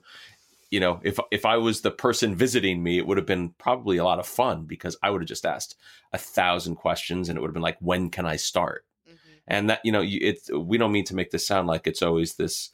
You know, if, if I was the person visiting me, it would have been probably a lot of fun because I would have just asked a thousand questions and it would have been like, when can I start? Mm-hmm. And that, you know, it's, we don't mean to make this sound like it's always this,